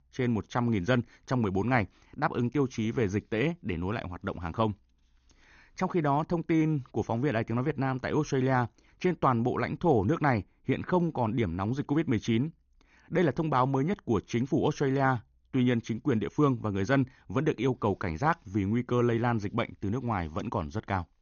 trên 100.000 dân trong 14 ngày, đáp ứng tiêu chí về dịch tễ để nối lại hoạt động hàng không. Trong khi đó, thông tin của phóng viên Đài Tiếng Nói Việt Nam tại Australia, trên toàn bộ lãnh thổ nước này hiện không còn điểm nóng dịch COVID-19. Đây là thông báo mới nhất của chính phủ Australia, tuy nhiên chính quyền địa phương và người dân vẫn được yêu cầu cảnh giác vì nguy cơ lây lan dịch bệnh từ nước ngoài vẫn còn rất cao.